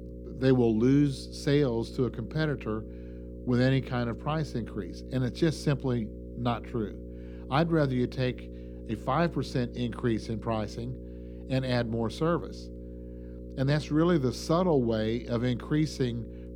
they will lose sales to a competitor with any kind of price increase. And it's just simply not true. I'd rather you take a 5% increase in pricing and add more service. And that's really the subtle way of increasing